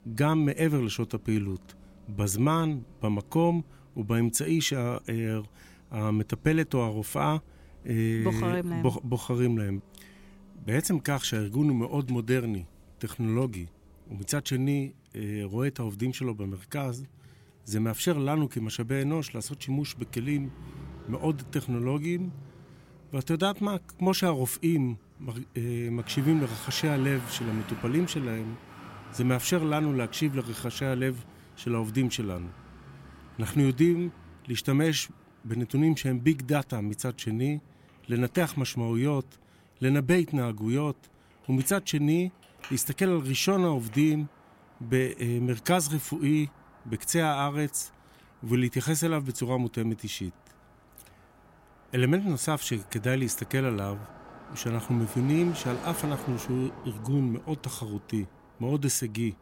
גם מעבר לשעות הפעילות, בזמן, במקום ובאמצעי שה... המטפלת או הרופאה בוחרים להם. בוח, בוחרים להם. בעצם כך שהארגון הוא מאוד מודרני, טכנולוגי, ומצד שני רואה את העובדים שלו במרכז, זה מאפשר לנו כמשאבי אנוש לעשות שימוש בכלים מאוד טכנולוגיים. ואת יודעת מה? כמו שהרופאים מקשיבים לרחשי הלב של המטופלים שלהם, זה מאפשר לנו להקשיב לרחשי הלב של העובדים שלנו. אנחנו יודעים להשתמש... בנתונים שהם ביג דאטה מצד שני, לנתח משמעויות, לנבא התנהגויות, ומצד שני, להסתכל על ראשון העובדים במרכז רפואי בקצה הארץ, ולהתייחס אליו בצורה מותאמת אישית. אלמנט נוסף שכדאי להסתכל עליו, הוא שאנחנו מבינים שעל אף אנחנו שהוא ארגון מאוד תחרותי, מאוד הישגי,